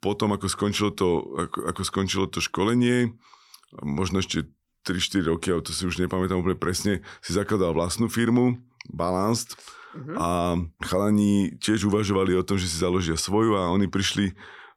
potom, ako skončilo to, ako, ako skončilo to školenie možno ešte 3-4 roky, ale to si už nepamätám úplne presne si zakladal vlastnú firmu Balanced mm-hmm. a chalani tiež uvažovali o tom, že si založia svoju a oni prišli